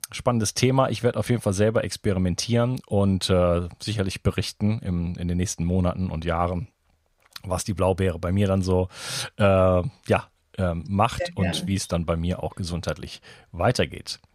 Spannendes Thema. Ich werde auf jeden Fall selber experimentieren und äh, sicherlich berichten im, in den nächsten Monaten und Jahren, was die Blaubeere bei mir dann so äh, ja, äh, macht Sehr und wie es dann bei mir auch gesundheitlich weitergeht.